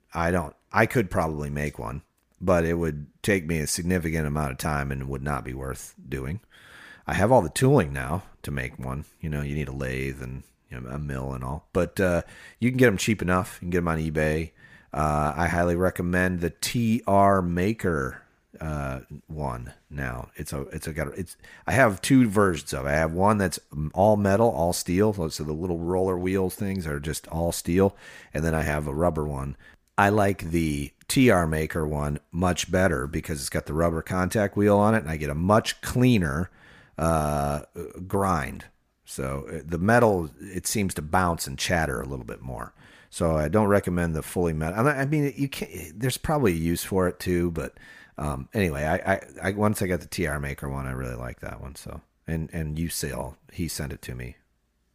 i don't i could probably make one but it would take me a significant amount of time and would not be worth doing i have all the tooling now to make one you know you need a lathe and you know, a mill and all but uh, you can get them cheap enough you can get them on ebay uh, i highly recommend the tr maker uh, one now it's a it's a got it's. I have two versions of it. I have one that's all metal, all steel, so the little roller wheels things are just all steel, and then I have a rubber one. I like the TR Maker one much better because it's got the rubber contact wheel on it, and I get a much cleaner uh grind. So the metal it seems to bounce and chatter a little bit more. So I don't recommend the fully metal. I mean, you can there's probably a use for it too, but um anyway I, I i once i got the tr maker one i really like that one so and and you sell he sent it to me